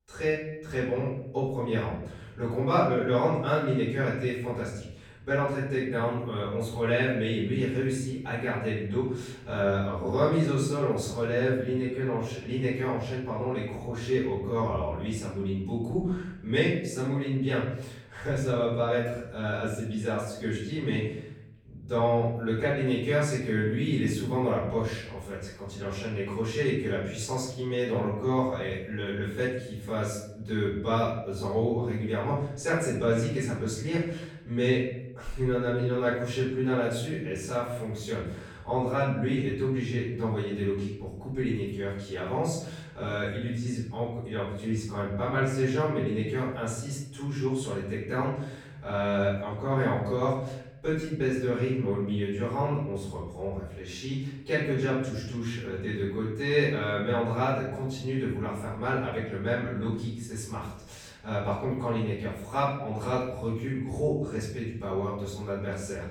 Très très bon au premier round. Le combat, le, le round 1 de Lineker était fantastique. Belle entrée de takedown, euh, on se relève, mais lui il réussit à garder le dos. Euh, remise au sol, on se relève. Lineker, encha- Lineker enchaîne pardon, les crochets au corps. Alors lui, ça mouline beaucoup, mais ça mouline bien. ça va paraître euh, assez bizarre ce que je dis, mais. Dans le cas de Linneker, c'est que lui, il est souvent dans la poche, en fait, quand il enchaîne les crochets, et que la puissance qu'il met dans le corps et le, le fait qu'il fasse de bas en haut régulièrement, certes, c'est basique et ça peut se lire, mais il en a, il en a couché plus d'un là-dessus, et ça fonctionne. Andrade, lui, est obligé d'envoyer des low kicks pour couper Linneker qui avance. Euh, il, utilise en, il utilise quand même pas mal ses jambes, mais Linneker insiste toujours sur les takedowns, euh, encore et encore. Petite baisse de rythme au milieu du round, on se reprend, on réfléchit. Quelques jabs touche-touche euh, des deux côtés, euh, mais Andrade continue de vouloir faire mal avec le même low kick. C'est smart. Euh, par contre, quand l'inaker frappe, Andrade recule gros respect du power de son adversaire.